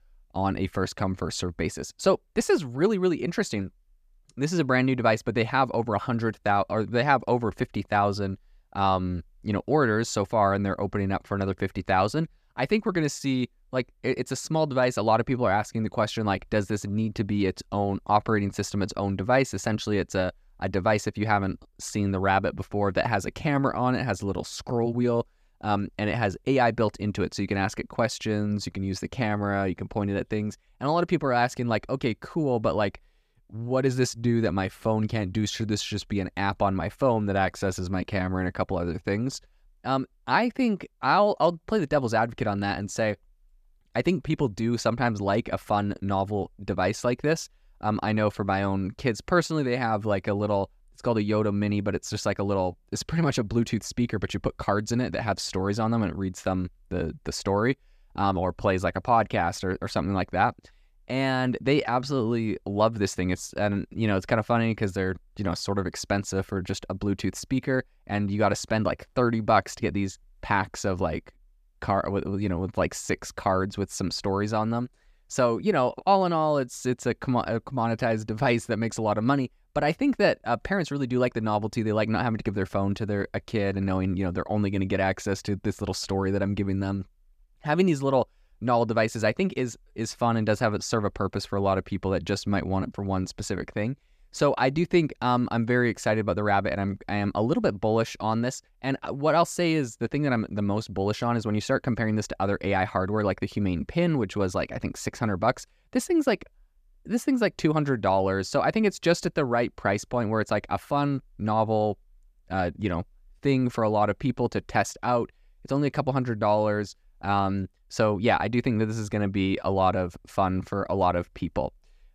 On a first come first serve basis. So this is really really interesting. This is a brand new device, but they have over a hundred thousand, or they have over fifty thousand, um, you know, orders so far, and they're opening up for another fifty thousand. I think we're going to see like it's a small device. A lot of people are asking the question like, does this need to be its own operating system, its own device? Essentially, it's a a device. If you haven't seen the Rabbit before, that has a camera on it, has a little scroll wheel. Um, and it has AI built into it, so you can ask it questions, you can use the camera, you can point it at things. And a lot of people are asking, like, okay, cool, but like, what does this do that my phone can't do? Should this just be an app on my phone that accesses my camera and a couple other things? Um, I think I'll I'll play the devil's advocate on that and say, I think people do sometimes like a fun novel device like this. Um, I know for my own kids personally, they have like a little, it's called a Yoda mini but it's just like a little it's pretty much a Bluetooth speaker but you put cards in it that have stories on them and it reads them the the story um, or plays like a podcast or, or something like that and they absolutely love this thing it's and you know it's kind of funny because they're you know sort of expensive for just a Bluetooth speaker and you got to spend like 30 bucks to get these packs of like car you know with like six cards with some stories on them so you know all in all it's it's a, commod- a commoditized device that makes a lot of money. But I think that uh, parents really do like the novelty. They like not having to give their phone to their a kid and knowing, you know, they're only going to get access to this little story that I'm giving them. Having these little novel devices, I think, is is fun and does have a, serve a purpose for a lot of people that just might want it for one specific thing. So I do think um, I'm very excited about the rabbit and I'm I am a little bit bullish on this. And what I'll say is the thing that I'm the most bullish on is when you start comparing this to other AI hardware like the Humane Pin, which was like I think 600 bucks. This thing's like. This thing's like two hundred dollars, so I think it's just at the right price point where it's like a fun, novel, uh, you know, thing for a lot of people to test out. It's only a couple hundred dollars, um, So yeah, I do think that this is going to be a lot of fun for a lot of people.